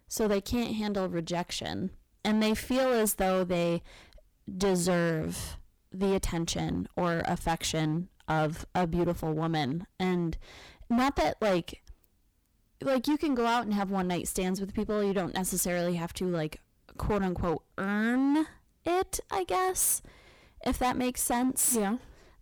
so they can't handle rejection. And they feel as though they deserve the attention or affection of a beautiful woman. And not that like like, you can go out and have one night stands with people. You don't necessarily have to, like, quote unquote, earn it, I guess, if that makes sense. Yeah.